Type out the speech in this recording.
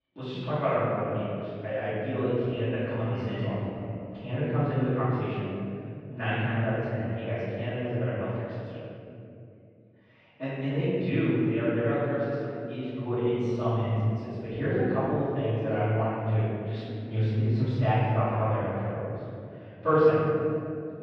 let's just talk about our northern neighbors. I, I feel like Canada You're comes in. Talked about. Canada comes into the conversation nine times out of 10, "Hey, guys, Canada has a better health care system." And, and they do their, their healthcare system is good in some instances but here's a couple of things that i wanted to just you know st- some stats about how their healthcare works first thing